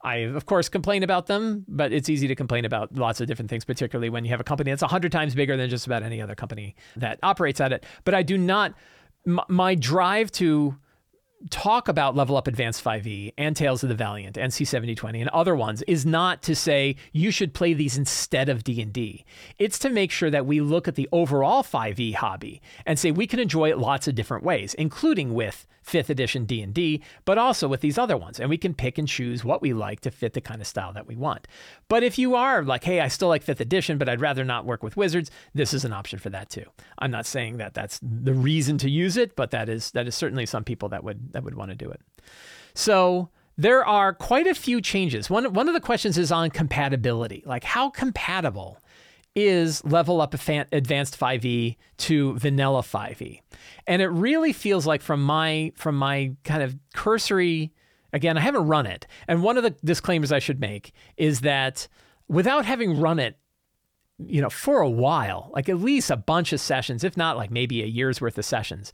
i of course complain about them but it's easy to complain about lots of different things particularly when you have a company that's a hundred times bigger than just about any other company that operates at it but i do not my, my drive to talk about Level Up Advanced 5e and Tales of the Valiant and C7020 and other ones is not to say you should play these instead of D&D. It's to make sure that we look at the overall 5e hobby and say we can enjoy it lots of different ways, including with 5th edition D&D, but also with these other ones and we can pick and choose what we like to fit the kind of style that we want. But if you are like, "Hey, I still like 5th edition, but I'd rather not work with Wizards," this is an option for that too. I'm not saying that that's the reason to use it, but that is that is certainly some people that would that would want to do it. So there are quite a few changes. One, one of the questions is on compatibility, like how compatible is Level Up Advanced Five E to Vanilla Five E? And it really feels like from my from my kind of cursory again, I haven't run it. And one of the disclaimers I should make is that without having run it, you know, for a while, like at least a bunch of sessions, if not like maybe a year's worth of sessions.